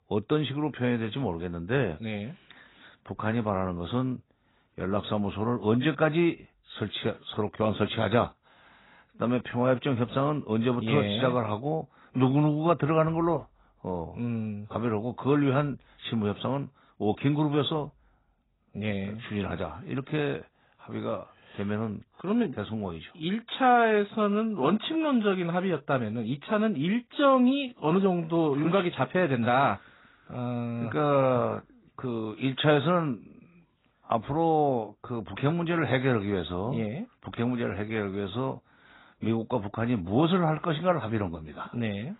어떤 식으로 표현이 될지 모르겠는데 네. 북한이 바라는 것은 연락사무소를 언제까지 설치, 서로 교환 설치하자. 그다음에 평화협정협상은 언제부터 네. 시작을 하고 누구누구가 들어가는 걸로 어 음. 합의를 하고 그걸 위한 실무협상은 워킹그룹에서 네. 추진하자. 이렇게 합의가 되면은 그러면 대성공이죠 1차에서는 원칙론적인 합의였다면은 2차는 일정이 어느 정도 윤곽이 잡혀야 된다. 어... 그러니까 그 1차에서는 앞으로 그 북핵 문제를 해결하기 위해서 예. 북핵 문제를 해결하기 위해서 미국과 북한이 무엇을 할 것인가를 합의한 겁니다. 네.